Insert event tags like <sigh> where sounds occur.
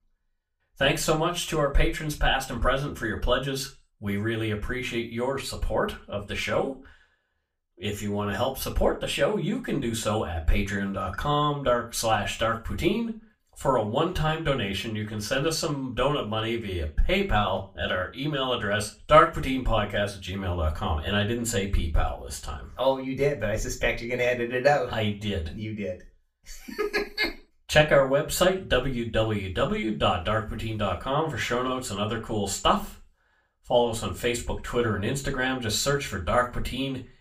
Thanks so much to our patrons, past and present, for your pledges. We really appreciate your support of the show. If you want to help support the show, you can do so at patreon.com/dark/slash darkpoutine. For a one-time donation, you can send us some donut money via PayPal at our email address, darkpoutinepodcast at gmail.com. And I didn't say PayPal this time. Oh, you did, but I suspect you're going to edit it out. I did. You did. <laughs> Check our website, www.darkpoutine.com, for show notes and other cool stuff. Follow us on Facebook, Twitter, and Instagram. Just search for Dark Poutine.